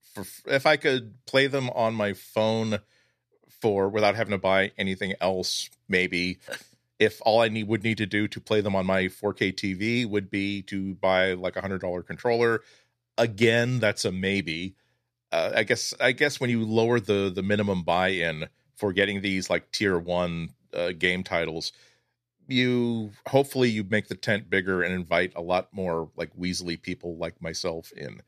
for, if i could play them on my phone for without having to buy anything else maybe if all i need, would need to do to play them on my 4k tv would be to buy like a $100 controller again that's a maybe uh, i guess i guess when you lower the the minimum buy in for getting these like tier 1 uh, game titles you hopefully you make the tent bigger and invite a lot more like weasley people like myself in